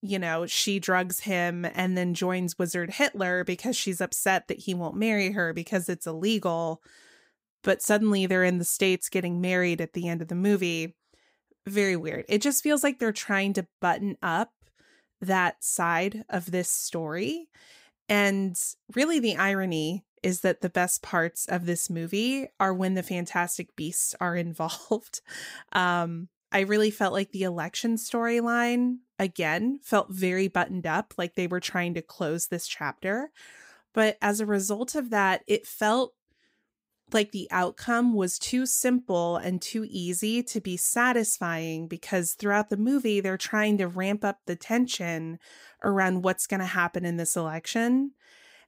you know she drugs him and then joins wizard hitler because she's upset that he won't marry her because it's illegal but suddenly they're in the states getting married at the end of the movie very weird. It just feels like they're trying to button up that side of this story. And really, the irony is that the best parts of this movie are when the Fantastic Beasts are involved. Um, I really felt like the election storyline, again, felt very buttoned up, like they were trying to close this chapter. But as a result of that, it felt like the outcome was too simple and too easy to be satisfying because throughout the movie, they're trying to ramp up the tension around what's going to happen in this election.